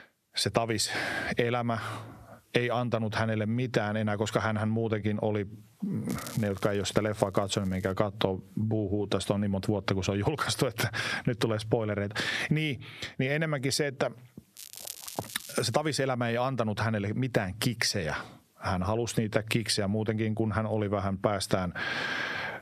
se tavis elämä ei antanut hänelle mitään enää, koska hän muutenkin oli, ne jotka ei ole sitä leffaa katsonut, minkä katsoo tästä on niin monta vuotta, kun se on julkaistu, että nyt tulee spoilereita. niin, niin enemmänkin se, että – se taviselämä ei antanut hänelle mitään kiksejä. Hän halusi niitä kiksejä. Muutenkin kun hän oli, vähän päästään ö,